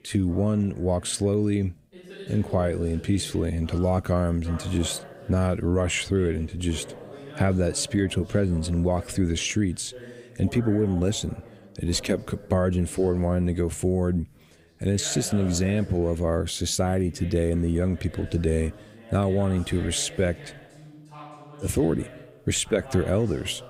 to one walk slowly and quietly and peacefully and to lock arms and to just not rush through it and to just have that spiritual presence and walk through the streets and people wouldn't listen. They just kept barging forward and wanting to go forward. And it's just an example of our society today and the young people today not wanting to respect authority, respect their elders.